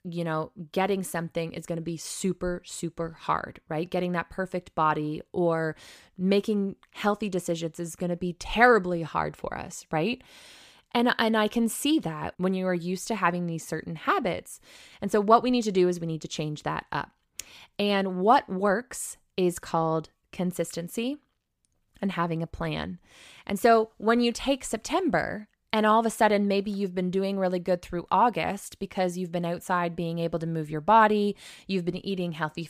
you know, getting something is going to be super, super hard, right? Getting that perfect body or making healthy decisions is going to be terribly hard for us, right? And, and I can see that when you are used to having these certain habits. And so what we need to do is we need to change that up. And what works is called consistency. And having a plan. And so when you take September, and all of a sudden maybe you've been doing really good through August because you've been outside being able to move your body, you've been eating healthy